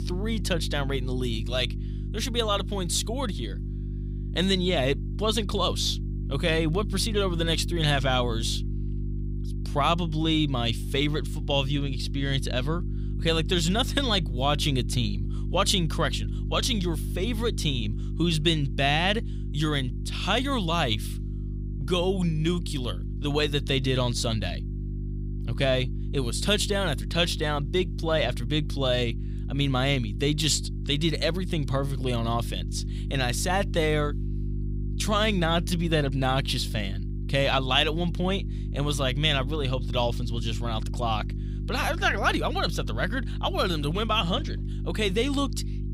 three touchdown rate in the league. Like there should be a lot of points scored here. And then, yeah, it wasn't close. Okay. What proceeded over the next three and a half hours. It's probably my favorite football viewing experience ever. Okay, like there's nothing like watching a team, watching correction, watching your favorite team who's been bad your entire life go nuclear the way that they did on Sunday. Okay? It was touchdown after touchdown, big play after big play. I mean Miami, they just they did everything perfectly on offense. And I sat there trying not to be that obnoxious fan Okay, i lied at one point and was like man i really hope the dolphins will just run out the clock but I, i'm not gonna lie to you i want to set the record i wanted them to win by 100 okay they looked